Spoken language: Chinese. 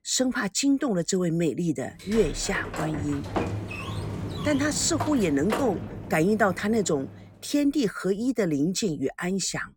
生怕惊动了这位美丽的月下观音。但他似乎也能够感应到他那种天地合一的宁静与安详